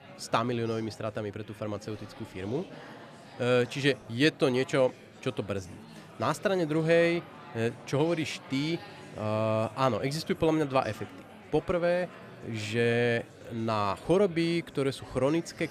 100 miliónovými stratami pre tú farmaceutickú firmu. Uh, čiže je to niečo, čo to brzdí. Na strane druhej, čo hovoríš ty, uh, áno, existujú podľa mňa dva efekty. Poprvé, že na choroby, ktoré sú chronické,